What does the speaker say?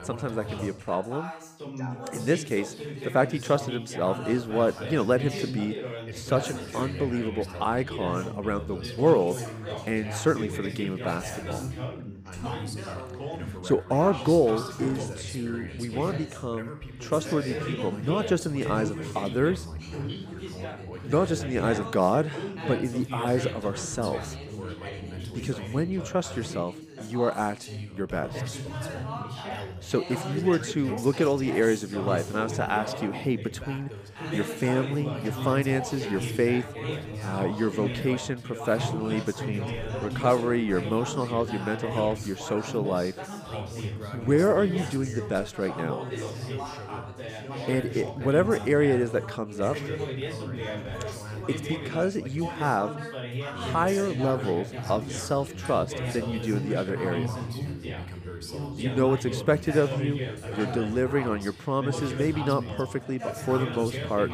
sometimes that can be a problem in this case the fact he trusted himself is what you know led him to be such an unbelievable icon around the world and certainly for the game of basketball so our goal is to we want to become trustworthy people not just in the eyes of others not just in the eyes of God, but in the eyes of ourselves. Because when you trust yourself, you are at your best. So if you were to look at all the areas of your life, and I was to ask you, hey, between your family, your finances, your faith, uh, your vocation professionally, between recovery, your emotional health, your mental health, your social life, where are you doing the best right now? And it, whatever area it is that comes up, it's because you have higher levels of self trust than you do in the other areas. You know what's expected of you. You're delivering on your promises, maybe not perfectly, but for the most part,